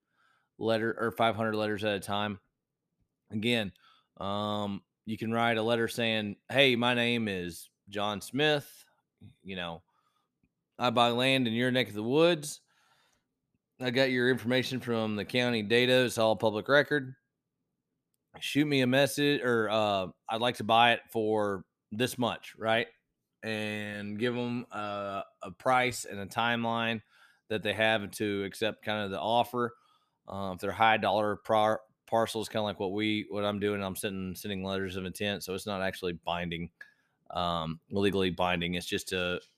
letter or 500 letters at a time. Again, um, you can write a letter saying, Hey, my name is John Smith. You know, I buy land in your neck of the woods. I got your information from the county data. It's all public record. Shoot me a message or uh, I'd like to buy it for this much, right? And give them a, a price and a timeline that they have to accept kind of the offer. Uh, if they're high dollar, pro- parcels kind of like what we what I'm doing. I'm sending sending letters of intent. So it's not actually binding, um, legally binding. It's just to